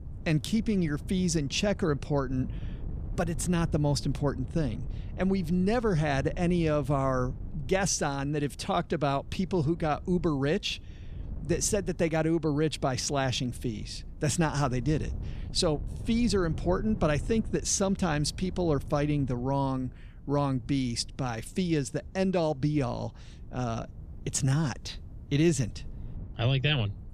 and keeping your fees in check are important, but it's not the most important thing. And we've never had any of our guests on that have talked about people who got uber rich. That said that they got Uber rich by slashing fees. That's not how they did it. So fees are important, but I think that sometimes people are fighting the wrong, wrong beast by fee is the end all be all. Uh it's not. It isn't. I like that one.